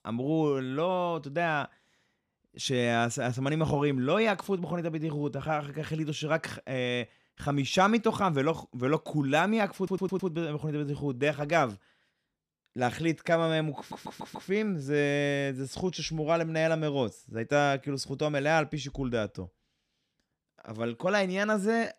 אמרו, לא, אתה יודע, שהסמנים האחוריים לא יהיו עקפות מכונית הבטיחות, אחר כך החליטו שרק אה, חמישה מתוכם, ולא, ולא כולם יהיו עקפות מכונית הבטיחות, דרך אגב, להחליט כמה מהם עוקפים, זה, זה זכות ששמורה למנהל המרוץ. זו הייתה כאילו זכותו המלאה על פי שיקול דעתו. אבל כל העניין הזה,